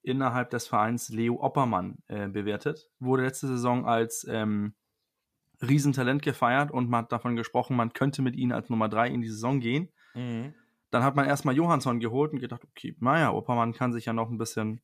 innerhalb des Vereins Leo Oppermann äh, bewertet. Wurde letzte Saison als ähm, Riesentalent gefeiert und man hat davon gesprochen, man könnte mit ihnen als Nummer 3 in die Saison gehen. Mhm. Dann hat man erstmal Johansson geholt und gedacht, okay, naja, Oppermann kann sich ja noch ein bisschen